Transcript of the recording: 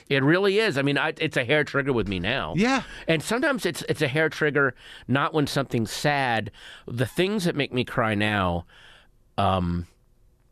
It really is. I mean, I, it's a hair trigger with me now. Yeah, and sometimes it's it's a hair trigger. Not when something's sad. The things that make me cry now, um,